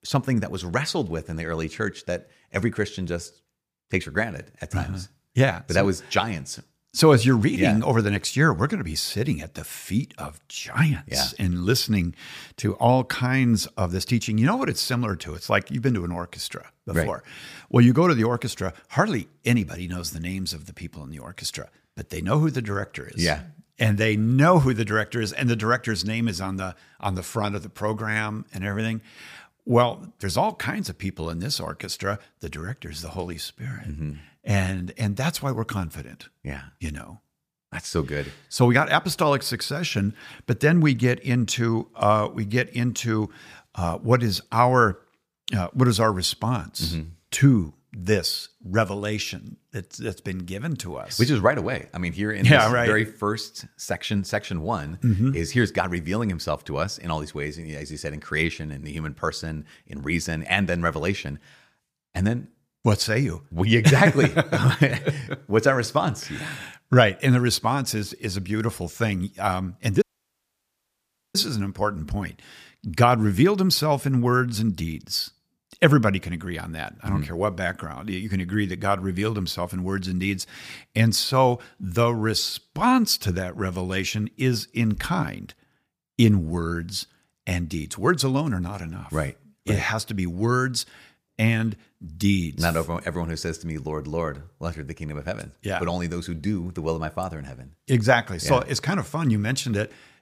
something that was wrestled with in the early church that every Christian just takes for granted at times." Mm-hmm. Yeah. But so, that was giants. So as you're reading yeah. over the next year, we're going to be sitting at the feet of giants yeah. and listening to all kinds of this teaching. You know what it's similar to? It's like you've been to an orchestra before. Right. Well, you go to the orchestra, hardly anybody knows the names of the people in the orchestra, but they know who the director is. Yeah. And they know who the director is. And the director's name is on the on the front of the program and everything. Well, there's all kinds of people in this orchestra. The director is the Holy Spirit. Mm-hmm. And, and that's why we're confident yeah you know that's so good so we got apostolic succession but then we get into uh we get into uh what is our uh what is our response mm-hmm. to this revelation that's that's been given to us which is right away i mean here in this yeah, right. very first section section one mm-hmm. is here's god revealing himself to us in all these ways and as you said in creation in the human person in reason and then revelation and then what say you we exactly what's our response yeah. right and the response is is a beautiful thing um, and this is an important point god revealed himself in words and deeds everybody can agree on that i don't mm. care what background you can agree that god revealed himself in words and deeds and so the response to that revelation is in kind in words and deeds words alone are not enough right it right. has to be words and deeds. Not everyone who says to me, "Lord, Lord," enter the kingdom of heaven. Yeah. But only those who do the will of my Father in heaven. Exactly. So yeah. it's kind of fun. You mentioned it.